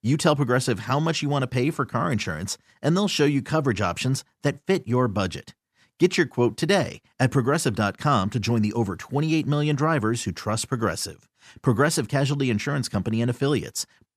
You tell Progressive how much you want to pay for car insurance, and they'll show you coverage options that fit your budget. Get your quote today at progressive.com to join the over 28 million drivers who trust Progressive. Progressive Casualty Insurance Company and Affiliates.